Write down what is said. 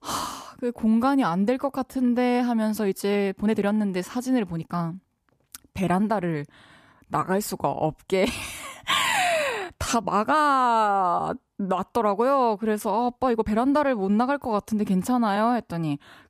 하, 그 공간이 안될것 같은데 하면서 이제 보내드렸는데 사진을 보니까, 베란다를, 나갈 수가 없게 다 막아놨더라고요. 그래서, 아빠 이거 베란다를 못 나갈 것 같은데 괜찮아요? 했더니,